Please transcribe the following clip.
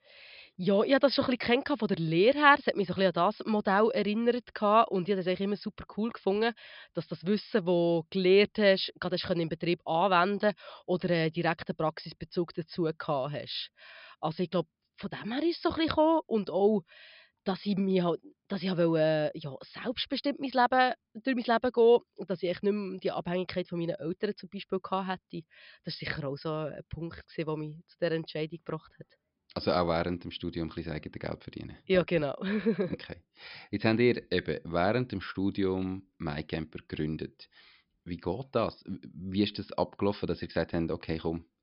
Ja, ich hatte das schon ein bisschen von der Lehre her. Es hat mich so ein bisschen an dieses Modell erinnert. Und ich habe das eigentlich immer super cool gefunden, dass das Wissen, das du gelehrt hast, im Betrieb anwenden konntest oder einen direkten Praxisbezug dazu gehabt hast. Also ich glaube, von dem her ist es so ein bisschen gekommen. Und auch, dass ich selbstbestimmt durch mein Leben gehen und dass ich echt nicht mehr die Abhängigkeit von meinen Eltern hatte. Das war sicher auch so ein Punkt, der mich zu dieser Entscheidung gebracht hat. Also auch während dem Studium ein eigenes Geld verdienen. Ja genau. okay, jetzt habt ihr eben während dem Studium MyCamper gegründet. Wie geht das? Wie ist das abgelaufen, dass ihr gesagt habt, okay,